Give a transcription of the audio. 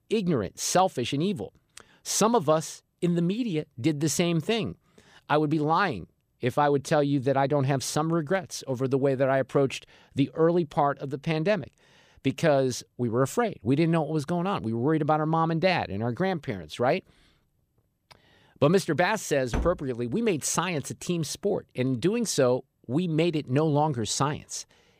ignorant, selfish, and evil. Some of us in the media did the same thing. I would be lying if I would tell you that I don't have some regrets over the way that I approached the early part of the pandemic. Because we were afraid. We didn't know what was going on. We were worried about our mom and dad and our grandparents, right? But Mr. Bass says appropriately we made science a team sport. In doing so, we made it no longer science.